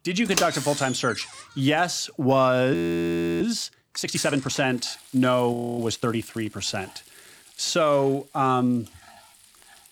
did you conduct a full time search? Yes was sixty seven percent. No was thirty three percent. So, um,